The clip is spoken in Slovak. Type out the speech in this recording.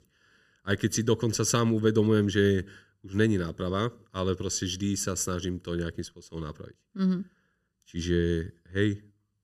Aj keď si dokonca sám uvedomujem, že už není náprava, ale proste vždy sa snažím to nejakým spôsobom napraviť. Mm-hmm. Čiže hej,